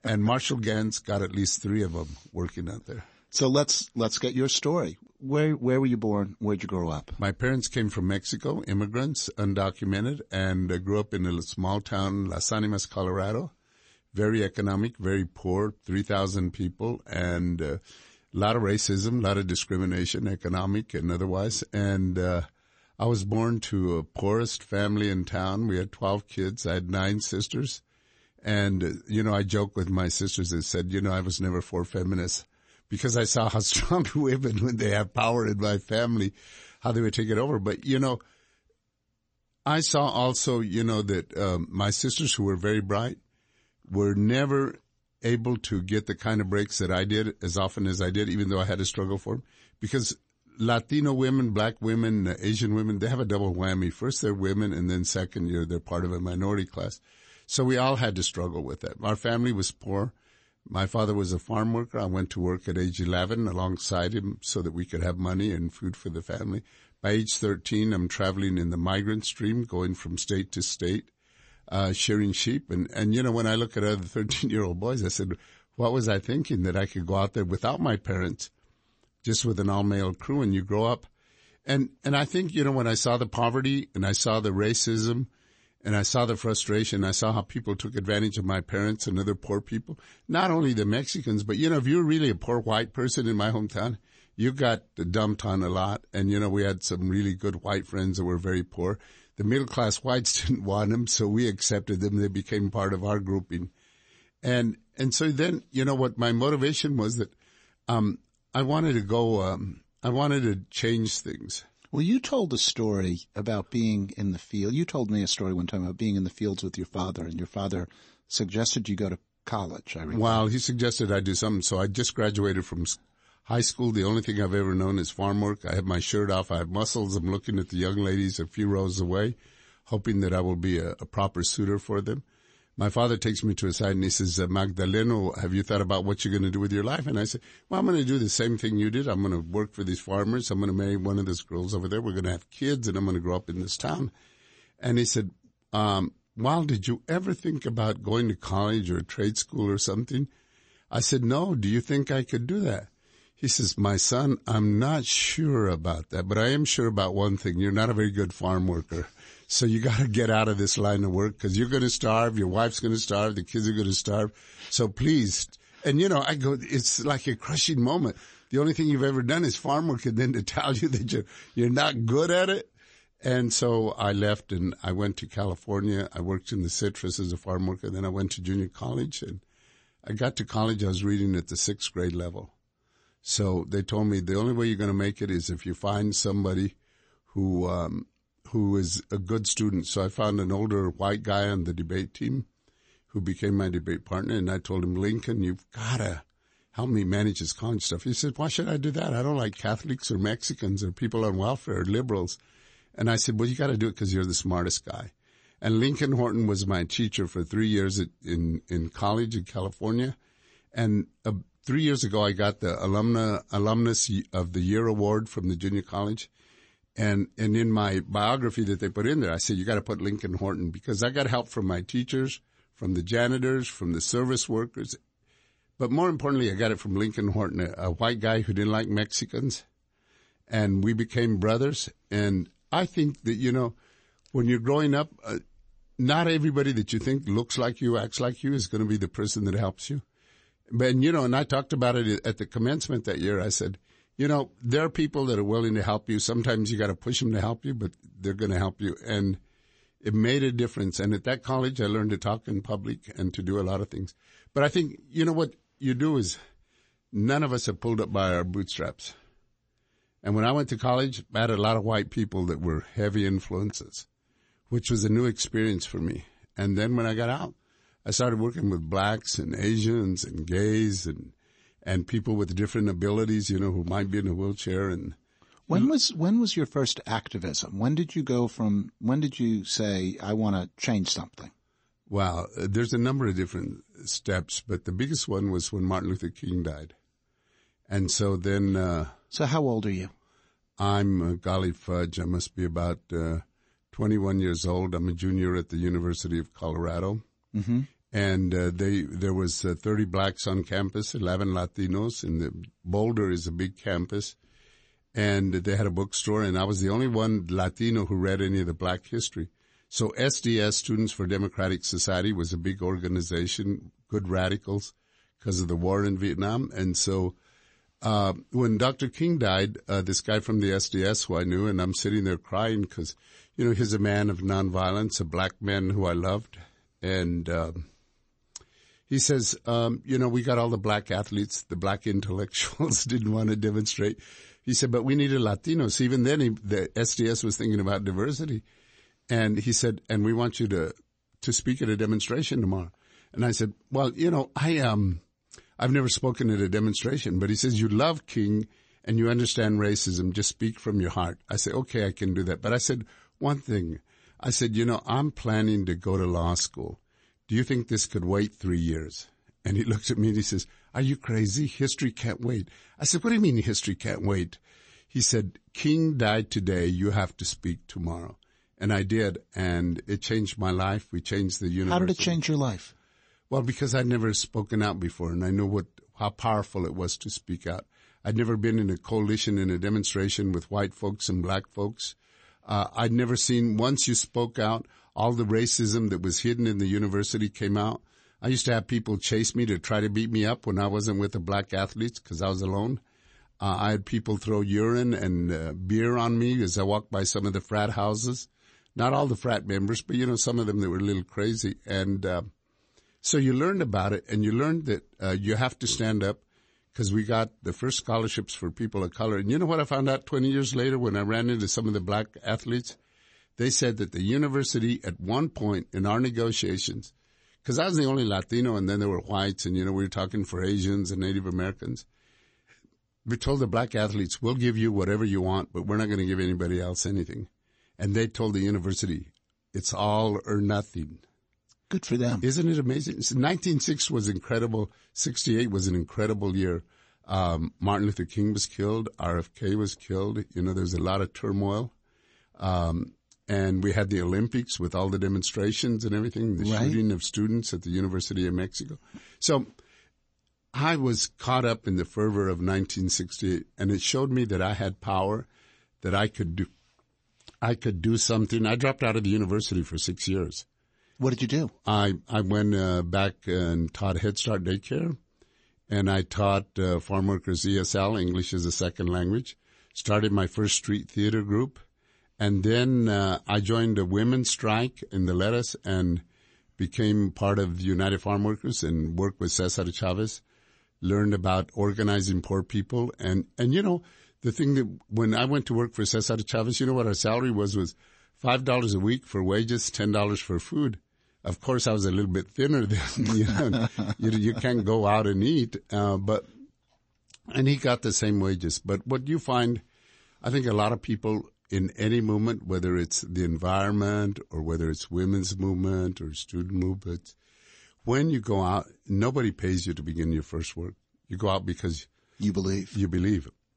and Marshall Gans got at least three of them working out there. So let's let's get your story. Where where were you born? Where'd you grow up? My parents came from Mexico, immigrants, undocumented, and uh, grew up in a small town, Las Animas, Colorado. Very economic, very poor. Three thousand people, and. Uh, a lot of racism, a lot of discrimination, economic and otherwise. And uh, I was born to a poorest family in town. We had 12 kids. I had nine sisters. And, uh, you know, I joke with my sisters and said, you know, I was never for feminists because I saw how strong women, when they have power in my family, how they would take it over. But, you know, I saw also, you know, that um, my sisters, who were very bright, were never. Able to get the kind of breaks that I did as often as I did, even though I had to struggle for them. Because Latino women, black women, Asian women, they have a double whammy. First, they're women, and then second year, they're part of a minority class. So we all had to struggle with it. Our family was poor. My father was a farm worker. I went to work at age 11 alongside him so that we could have money and food for the family. By age 13, I'm traveling in the migrant stream, going from state to state. Uh, shearing sheep, and and you know when I look at other thirteen year old boys, I said, "What was I thinking that I could go out there without my parents, just with an all male crew?" And you grow up, and and I think you know when I saw the poverty, and I saw the racism, and I saw the frustration, I saw how people took advantage of my parents and other poor people. Not only the Mexicans, but you know if you're really a poor white person in my hometown you got dumped on a lot and you know we had some really good white friends that were very poor the middle class whites didn't want them so we accepted them they became part of our grouping and and so then you know what my motivation was that um, i wanted to go um, i wanted to change things well you told a story about being in the field you told me a story one time about being in the fields with your father and your father suggested you go to college i remember well he suggested i do something so i just graduated from school High school, the only thing I've ever known is farm work. I have my shirt off. I have muscles. I'm looking at the young ladies a few rows away, hoping that I will be a, a proper suitor for them. My father takes me to a side and he says, uh, Magdaleno, have you thought about what you're going to do with your life? And I said, Well, I'm going to do the same thing you did. I'm going to work for these farmers. I'm going to marry one of those girls over there. We're going to have kids and I'm going to grow up in this town. And he said, um, well, did you ever think about going to college or trade school or something? I said, No. Do you think I could do that? He says, My son, I'm not sure about that, but I am sure about one thing. You're not a very good farm worker. So you got to get out of this line of work because you're going to starve. Your wife's going to starve. The kids are going to starve. So please. And you know, I go, it's like a crushing moment. The only thing you've ever done is farm work and then to tell you that you're not good at it. And so I left and I went to California. I worked in the citrus as a farm worker. Then I went to junior college and I got to college. I was reading at the sixth grade level. So they told me the only way you're going to make it is if you find somebody who um, who is a good student. So I found an older white guy on the debate team who became my debate partner, and I told him Lincoln, you've got to help me manage this college stuff. He said, "Why should I do that? I don't like Catholics or Mexicans or people on welfare or liberals." And I said, "Well, you got to do it because you're the smartest guy." And Lincoln Horton was my teacher for three years in in college in California, and a. Three years ago, I got the alumna, alumnus of the year award from the junior college. And, and in my biography that they put in there, I said, you got to put Lincoln Horton because I got help from my teachers, from the janitors, from the service workers. But more importantly, I got it from Lincoln Horton, a, a white guy who didn't like Mexicans. And we became brothers. And I think that, you know, when you're growing up, uh, not everybody that you think looks like you, acts like you, is going to be the person that helps you. But you know, and I talked about it at the commencement that year. I said, you know, there are people that are willing to help you. Sometimes you got to push them to help you, but they're going to help you. And it made a difference. And at that college, I learned to talk in public and to do a lot of things. But I think you know what you do is, none of us are pulled up by our bootstraps. And when I went to college, I had a lot of white people that were heavy influences, which was a new experience for me. And then when I got out. I started working with blacks and Asians and gays and and people with different abilities you know who might be in a wheelchair and when and, was when was your first activism? When did you go from when did you say I want to change something? Well, uh, there's a number of different steps, but the biggest one was when Martin Luther King died and so then uh, so how old are you? I'm uh, golly fudge. I must be about uh, 21 years old. I'm a junior at the University of Colorado hmm and uh, they there was uh, thirty blacks on campus, eleven Latinos. And the Boulder is a big campus, and they had a bookstore. And I was the only one Latino who read any of the black history. So SDS students for Democratic Society was a big organization, good radicals, because of the war in Vietnam. And so uh, when Dr. King died, uh, this guy from the SDS who I knew, and I'm sitting there crying because, you know, he's a man of nonviolence, a black man who I loved, and. Uh, he says, um, You know, we got all the black athletes, the black intellectuals didn't want to demonstrate. He said, But we needed Latinos. Even then, he, the SDS was thinking about diversity. And he said, And we want you to, to speak at a demonstration tomorrow. And I said, Well, you know, I, um, I've never spoken at a demonstration. But he says, You love King and you understand racism. Just speak from your heart. I said, Okay, I can do that. But I said, One thing I said, You know, I'm planning to go to law school. Do you think this could wait three years? And he looked at me and he says, "Are you crazy? History can't wait." I said, "What do you mean, history can't wait?" He said, "King died today. You have to speak tomorrow." And I did, and it changed my life. We changed the universe. How did it change life. your life? Well, because I'd never spoken out before, and I know what how powerful it was to speak out. I'd never been in a coalition in a demonstration with white folks and black folks. Uh, I'd never seen once you spoke out all the racism that was hidden in the university came out i used to have people chase me to try to beat me up when i wasn't with the black athletes because i was alone uh, i had people throw urine and uh, beer on me as i walked by some of the frat houses not all the frat members but you know some of them that were a little crazy and uh, so you learned about it and you learned that uh, you have to stand up because we got the first scholarships for people of color and you know what i found out 20 years later when i ran into some of the black athletes they said that the university, at one point in our negotiations, because I was the only Latino, and then there were whites, and you know we were talking for Asians and Native Americans. We told the black athletes, "We'll give you whatever you want, but we're not going to give anybody else anything." And they told the university, "It's all or nothing." Good for them, isn't it amazing? So 1966 was incredible. Sixty-eight was an incredible year. Um, Martin Luther King was killed. RFK was killed. You know, there was a lot of turmoil. Um, and we had the olympics with all the demonstrations and everything the right. shooting of students at the university of mexico so i was caught up in the fervor of 1968 and it showed me that i had power that i could do i could do something i dropped out of the university for six years what did you do i, I went uh, back and taught head start daycare and i taught uh, farm workers esl english as a second language started my first street theater group and then uh, i joined a women's strike in the lettuce and became part of united farm workers and worked with cesar chavez learned about organizing poor people and, and you know the thing that when i went to work for cesar chavez you know what our salary was was five dollars a week for wages ten dollars for food of course i was a little bit thinner than you know you, you can't go out and eat uh, but and he got the same wages but what you find i think a lot of people in any movement, whether it's the environment or whether it's women's movement or student movements, when you go out, nobody pays you to begin your first work. You go out because you believe. You believe,